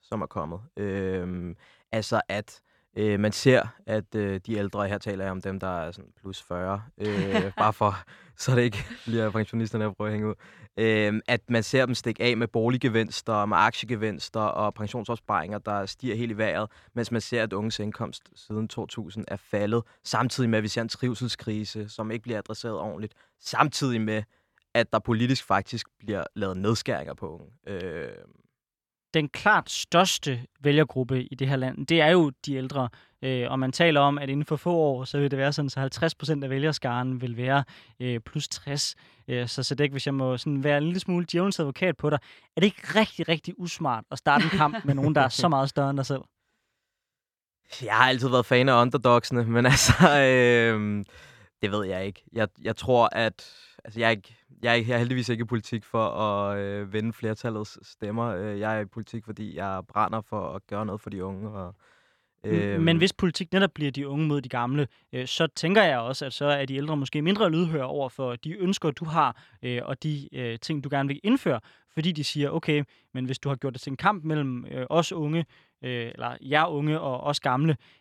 som er kommet. Øhm, altså at... Man ser, at de ældre, her taler jeg om dem, der er sådan plus 40, Æ, bare for så det ikke bliver pensionisterne, at prøver at hænge ud. Æ, at man ser dem stikke af med boliggevinster, med aktiegevinster og pensionsopsparinger, der stiger helt i vejret. Mens man ser, at unges indkomst siden 2000 er faldet. Samtidig med, at vi ser en trivselskrise, som ikke bliver adresseret ordentligt. Samtidig med, at der politisk faktisk bliver lavet nedskæringer på unge. Æ, den klart største vælgergruppe i det her land, det er jo de ældre. Æ, og man taler om, at inden for få år, så vil det være sådan, så 50 af vælgerskaren vil være æ, plus 60. Æ, så så det ikke, hvis jeg må sådan være en lille smule djævnens advokat på dig. Er det ikke rigtig, rigtig usmart at starte en kamp med nogen, der er så meget større end dig selv? Jeg har altid været fan af underdogsene, men altså, øh, det ved jeg ikke. Jeg, jeg tror, at... Altså, jeg er ikke jeg er, ikke, jeg er heldigvis ikke i politik for at øh, vende flertallets stemmer. Jeg er i politik, fordi jeg brænder for at gøre noget for de unge. Og, øh... Men hvis politik netop bliver de unge mod de gamle, øh, så tænker jeg også, at så er de ældre måske mindre at over for de ønsker, du har, øh, og de øh, ting, du gerne vil indføre, fordi de siger, okay, men hvis du har gjort det til en kamp mellem øh, os unge, øh, eller jer unge og os gamle,